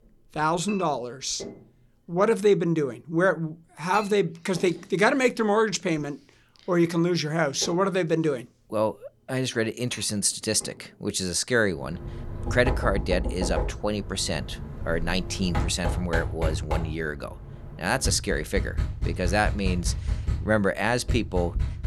$1000 what have they been doing where have they because they, they got to make their mortgage payment or you can lose your house so what have they been doing well i just read an interesting statistic which is a scary one credit card debt is up 20% or 19% from where it was one year ago now that's a scary figure because that means remember as people